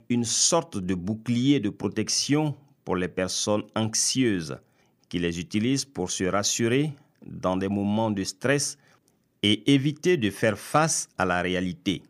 une sorte de bouclier de protection pour les personnes anxieuses qui les utilisent pour se rassurer dans des moments de stress et éviter de faire face à la réalité.